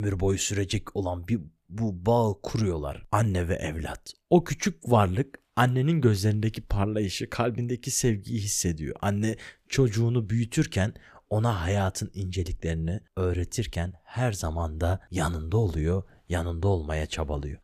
boyu sürecek olan bir bu bağ kuruyorlar anne ve evlat. O küçük varlık Annenin gözlerindeki parlayışı, kalbindeki sevgiyi hissediyor. Anne çocuğunu büyütürken, ona hayatın inceliklerini öğretirken her zaman da yanında oluyor, yanında olmaya çabalıyor.